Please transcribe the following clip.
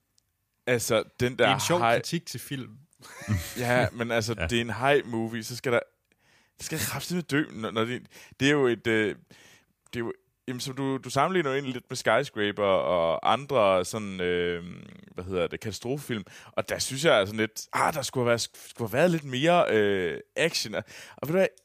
Ja. Altså, den der... Det er en sjov high... kritik til film. ja, men altså, ja. det er en high movie, så skal der... Det skal jeg med dø, når, det... det... er jo et... Uh... Det er jo... som du, du sammenligner jo lidt med Skyscraper og andre sådan, uh... hvad hedder det, katastrofefilm. Og der synes jeg altså lidt, ah, der skulle have, været, skulle have været, lidt mere uh... action. Og, ved du hvad,